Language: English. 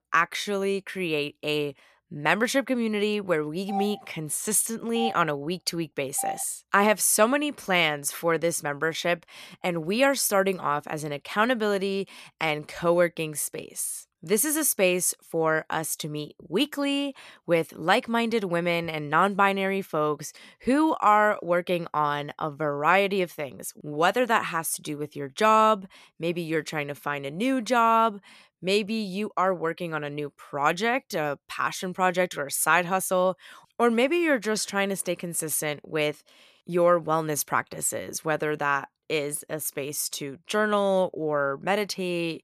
actually create a Membership community where we meet consistently on a week to week basis. I have so many plans for this membership, and we are starting off as an accountability and co working space. This is a space for us to meet weekly with like minded women and non binary folks who are working on a variety of things, whether that has to do with your job, maybe you're trying to find a new job, maybe you are working on a new project, a passion project, or a side hustle, or maybe you're just trying to stay consistent with your wellness practices, whether that Is a space to journal or meditate.